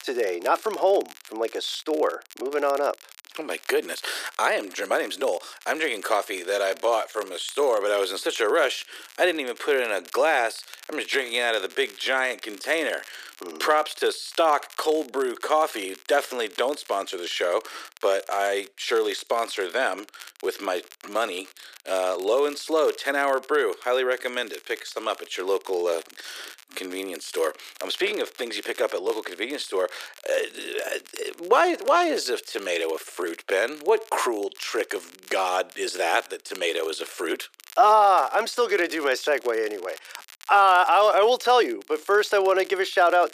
today not from home from like a store moving on up Oh my goodness. I am my name's Noel. I'm drinking coffee that I bought from a store, but I was in such a rush, I didn't even put it in a glass. I'm just drinking it out of the big giant container. Mm. Props to Stock Cold Brew Coffee. You definitely don't sponsor the show but i surely sponsor them with my money uh, low and slow 10 hour brew highly recommend it pick some up at your local uh, convenience store i'm um, speaking of things you pick up at local convenience store uh, why, why is a tomato a fruit ben what cruel trick of god is that that tomato is a fruit ah uh, i'm still gonna do my segue anyway uh, I'll, i will tell you but first i wanna give a shout out